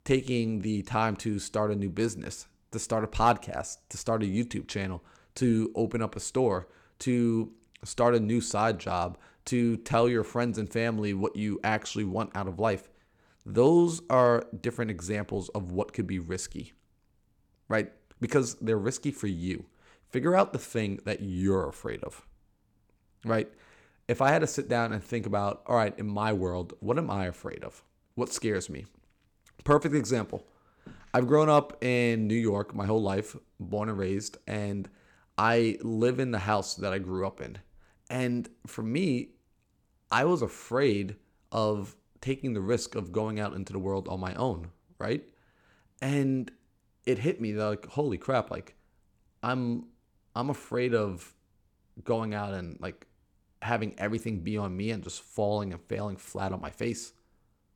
taking the time to start a new business, to start a podcast, to start a YouTube channel, to open up a store, to start a new side job, to tell your friends and family what you actually want out of life. Those are different examples of what could be risky, right? because they're risky for you figure out the thing that you're afraid of right if i had to sit down and think about all right in my world what am i afraid of what scares me perfect example i've grown up in new york my whole life born and raised and i live in the house that i grew up in and for me i was afraid of taking the risk of going out into the world on my own right and it hit me like holy crap! Like, I'm I'm afraid of going out and like having everything be on me and just falling and failing flat on my face.